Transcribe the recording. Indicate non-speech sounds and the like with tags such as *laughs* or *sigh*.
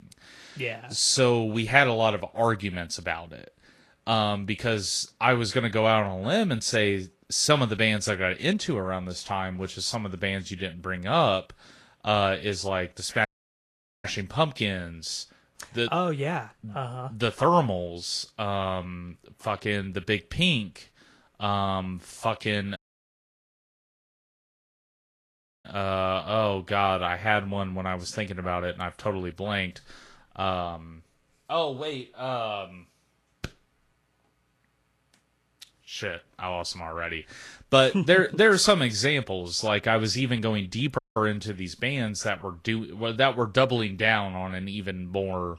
Yeah. So we had a lot of arguments about it um, because I was going to go out on a limb and say some of the bands I got into around this time, which is some of the bands you didn't bring up, uh, is like the Smashing Pumpkins. The, oh yeah. Uh-huh. The thermals. Um fucking the big pink. Um fucking uh oh god, I had one when I was thinking about it and I've totally blanked. Um Oh wait, um Shit, I lost them already. But there *laughs* there are some examples. Like I was even going deeper into these bands that were do that were doubling down on an even more